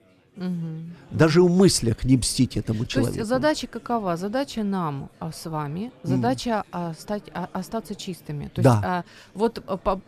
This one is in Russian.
Угу. Даже в мыслях не мстить этому То человеку То есть задача какова? Задача нам а, с вами Задача а, стать, а, остаться чистыми То да. есть, а, Вот а, по,